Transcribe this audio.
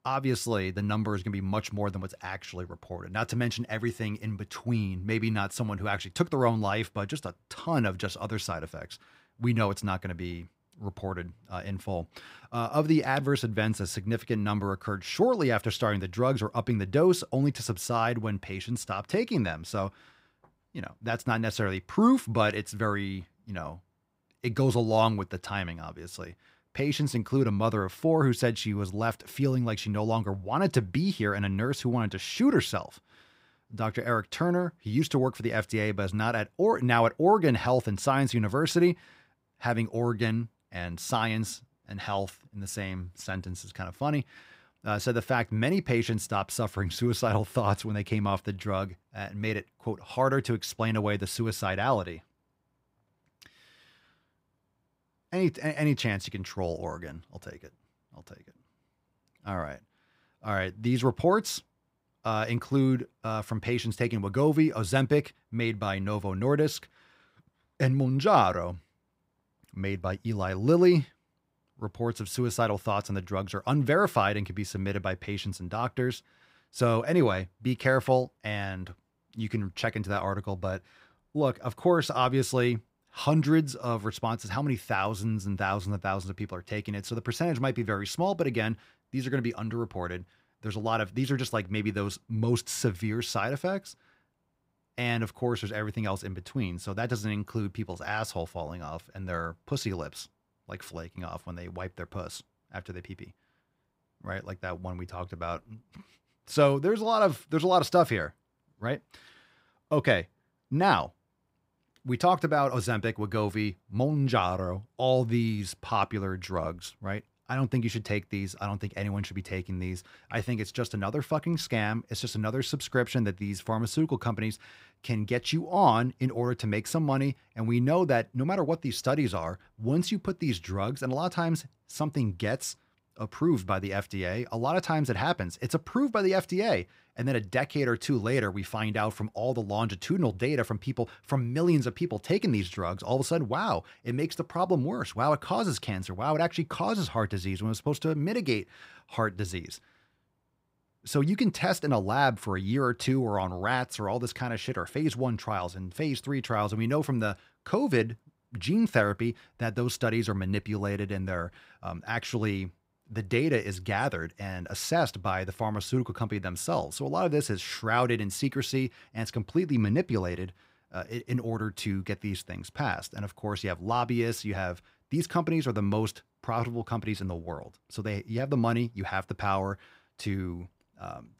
obviously the number is going to be much more than what's actually reported not to mention everything in between maybe not someone who actually took their own life but just a ton of just other side effects we know it's not going to be Reported uh, in full. Uh, of the adverse events, a significant number occurred shortly after starting the drugs or upping the dose, only to subside when patients stopped taking them. So, you know, that's not necessarily proof, but it's very, you know, it goes along with the timing, obviously. Patients include a mother of four who said she was left feeling like she no longer wanted to be here and a nurse who wanted to shoot herself. Dr. Eric Turner, he used to work for the FDA but is not at or- now at Oregon Health and Science University, having Oregon and science and health in the same sentence is kind of funny. Uh, so the fact many patients stopped suffering suicidal thoughts when they came off the drug and made it quote harder to explain away the suicidality. Any, any chance you control Oregon. I'll take it. I'll take it. All right. All right. These reports, uh, include, uh, from patients taking Wagovi, Ozempic made by Novo Nordisk and Munjaro made by eli lilly reports of suicidal thoughts on the drugs are unverified and can be submitted by patients and doctors so anyway be careful and you can check into that article but look of course obviously hundreds of responses how many thousands and thousands and thousands of people are taking it so the percentage might be very small but again these are going to be underreported there's a lot of these are just like maybe those most severe side effects and of course there's everything else in between. So that doesn't include people's asshole falling off and their pussy lips like flaking off when they wipe their puss after they pee pee. Right? Like that one we talked about. So there's a lot of there's a lot of stuff here, right? Okay. Now we talked about Ozempic, Wagovi, Monjaro, all these popular drugs, right? I don't think you should take these. I don't think anyone should be taking these. I think it's just another fucking scam. It's just another subscription that these pharmaceutical companies can get you on in order to make some money. And we know that no matter what these studies are, once you put these drugs, and a lot of times something gets Approved by the FDA. A lot of times it happens. It's approved by the FDA. And then a decade or two later, we find out from all the longitudinal data from people, from millions of people taking these drugs, all of a sudden, wow, it makes the problem worse. Wow, it causes cancer. Wow, it actually causes heart disease when it's supposed to mitigate heart disease. So you can test in a lab for a year or two or on rats or all this kind of shit or phase one trials and phase three trials. And we know from the COVID gene therapy that those studies are manipulated and they're um, actually the data is gathered and assessed by the pharmaceutical company themselves so a lot of this is shrouded in secrecy and it's completely manipulated uh, in order to get these things passed and of course you have lobbyists you have these companies are the most profitable companies in the world so they you have the money you have the power to um,